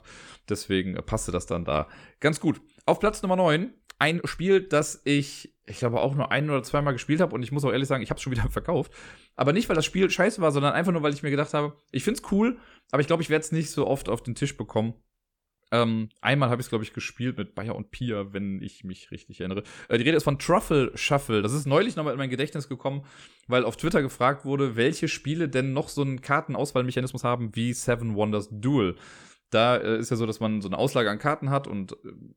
deswegen passte das dann da ganz gut. Auf Platz Nummer 9 ein Spiel, das ich, ich glaube, auch nur ein oder zweimal gespielt habe und ich muss auch ehrlich sagen, ich habe es schon wieder verkauft. Aber nicht, weil das Spiel scheiße war, sondern einfach nur, weil ich mir gedacht habe, ich finde es cool, aber ich glaube, ich werde es nicht so oft auf den Tisch bekommen. Ähm, einmal habe ich glaube ich gespielt mit Bayer und Pia, wenn ich mich richtig erinnere. Äh, die Rede ist von Truffle Shuffle. Das ist neulich noch mal in mein Gedächtnis gekommen, weil auf Twitter gefragt wurde, welche Spiele denn noch so einen Kartenauswahlmechanismus haben wie Seven Wonders Duel. Da ist ja so, dass man so eine Auslage an Karten hat und